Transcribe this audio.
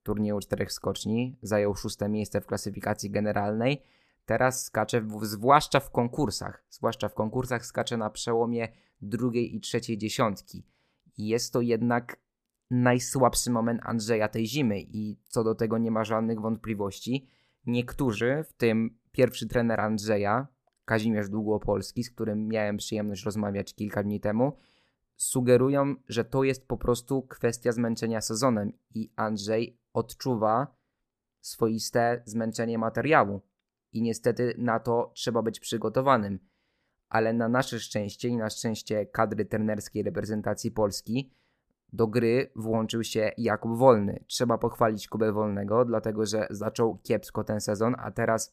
turnieju czterech skoczni, zajął szóste miejsce w klasyfikacji generalnej. Teraz skacze, w, zwłaszcza w konkursach, zwłaszcza w konkursach skacze na przełomie drugiej i trzeciej dziesiątki. Jest to jednak najsłabszy moment Andrzeja tej zimy i co do tego nie ma żadnych wątpliwości. Niektórzy, w tym pierwszy trener Andrzeja Kazimierz Długopolski, z którym miałem przyjemność rozmawiać kilka dni temu, sugerują, że to jest po prostu kwestia zmęczenia sezonem i Andrzej odczuwa swoiste zmęczenie materiału, i niestety na to trzeba być przygotowanym. Ale na nasze szczęście i na szczęście kadry trenerskiej reprezentacji Polski. Do gry włączył się Jakub Wolny. Trzeba pochwalić Kubę Wolnego, dlatego że zaczął kiepsko ten sezon, a teraz